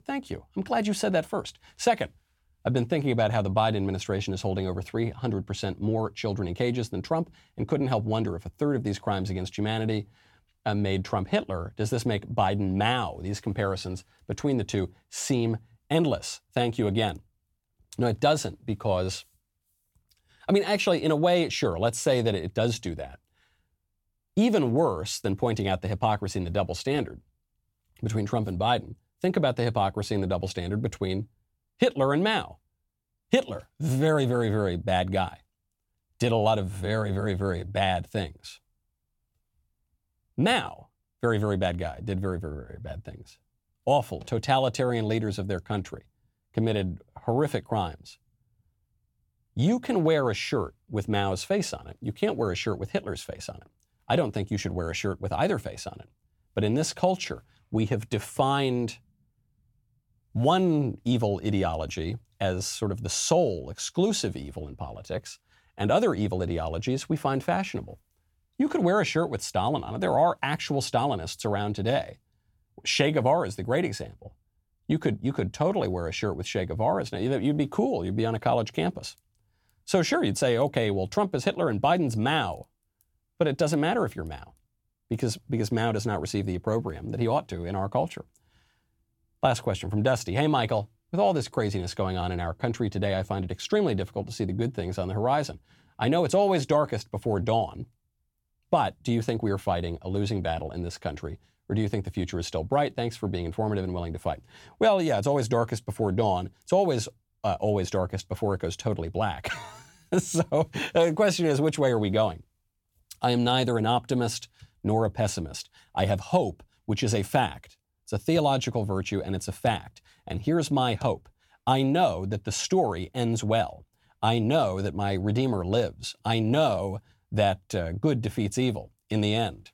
Thank you. I'm glad you said that first. Second, I've been thinking about how the Biden administration is holding over 300% more children in cages than Trump and couldn't help wonder if a third of these crimes against humanity made Trump Hitler. Does this make Biden Mao? These comparisons between the two seem endless. Thank you again. No, it doesn't because, I mean, actually, in a way, sure, let's say that it does do that. Even worse than pointing out the hypocrisy and the double standard between Trump and Biden, think about the hypocrisy and the double standard between Hitler and Mao. Hitler, very, very, very bad guy, did a lot of very, very, very bad things. Mao, very, very bad guy, did very, very, very bad things. Awful totalitarian leaders of their country. Committed horrific crimes. You can wear a shirt with Mao's face on it. You can't wear a shirt with Hitler's face on it. I don't think you should wear a shirt with either face on it. But in this culture, we have defined one evil ideology as sort of the sole, exclusive evil in politics, and other evil ideologies we find fashionable. You could wear a shirt with Stalin on it. There are actual Stalinists around today, Che Guevara is the great example. You could you could totally wear a shirt with Che Guevara's name. You'd be cool. You'd be on a college campus, so sure you'd say, okay, well, Trump is Hitler and Biden's Mao, but it doesn't matter if you're Mao, because, because Mao does not receive the opprobrium that he ought to in our culture. Last question from Dusty. Hey, Michael, with all this craziness going on in our country today, I find it extremely difficult to see the good things on the horizon. I know it's always darkest before dawn, but do you think we are fighting a losing battle in this country? Or do you think the future is still bright? Thanks for being informative and willing to fight. Well, yeah, it's always darkest before dawn. It's always, uh, always darkest before it goes totally black. so the uh, question is, which way are we going? I am neither an optimist nor a pessimist. I have hope, which is a fact. It's a theological virtue and it's a fact. And here's my hope I know that the story ends well. I know that my Redeemer lives. I know that uh, good defeats evil in the end.